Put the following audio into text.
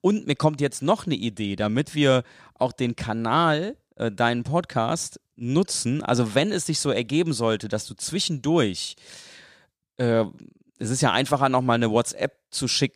Und mir kommt jetzt noch eine Idee, damit wir auch den Kanal, äh, deinen Podcast nutzen. Also, wenn es sich so ergeben sollte, dass du zwischendurch, äh, es ist ja einfacher, nochmal eine WhatsApp zu